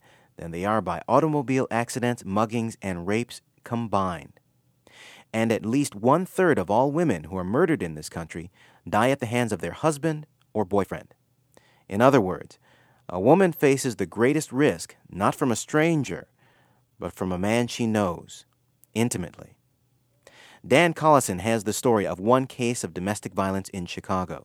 than they are by automobile accidents, muggings, and rapes combined. And at least one third of all women who are murdered in this country die at the hands of their husband or boyfriend. In other words, a woman faces the greatest risk not from a stranger, but from a man she knows intimately. Dan Collison has the story of one case of domestic violence in Chicago.